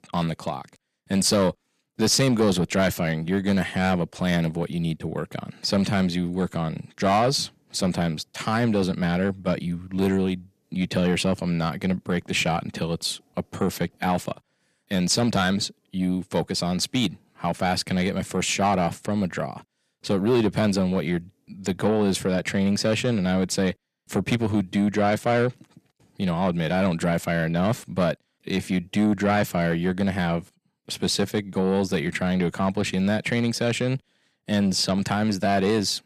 on the clock. And so the same goes with dry firing. You're gonna have a plan of what you need to work on. Sometimes you work on draws, sometimes time doesn't matter, but you literally you tell yourself, "I'm not gonna break the shot until it's a perfect alpha," and sometimes you focus on speed. How fast can I get my first shot off from a draw? So it really depends on what your the goal is for that training session. And I would say for people who do dry fire, you know, I'll admit I don't dry fire enough. But if you do dry fire, you're gonna have specific goals that you're trying to accomplish in that training session. And sometimes that is